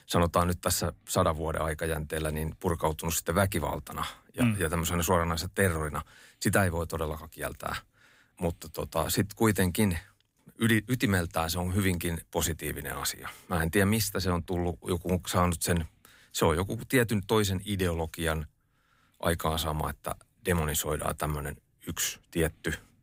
sanotaan nyt tässä sadan vuoden aikajänteellä niin purkautunut sitten väkivaltana ja, mm. ja tämmöisenä suoranaisena terrorina. Sitä ei voi todellakaan kieltää, mutta tota, sitten kuitenkin ydi, ytimeltään se on hyvinkin positiivinen asia. Mä en tiedä, mistä se on tullut, joku on saanut sen se on joku tietyn toisen ideologian aikaan sama, että demonisoidaan tämmöinen yksi tietty,